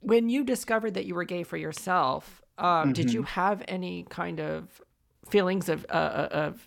when you discovered that you were gay for yourself um mm-hmm. did you have any kind of feelings of uh of